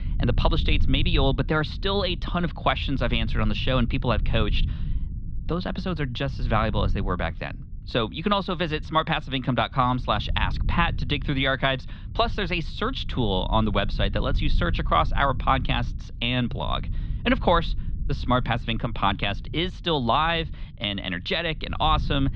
and the published dates may be old but there are still a ton of questions i've answered on the show and people i've coached those episodes are just as valuable as they were back then so you can also visit smartpassiveincome.com slash ask pat to dig through the archives plus there's a search tool on the website that lets you search across our podcasts and blog and of course the Smart Passive Income Podcast is still live and energetic and awesome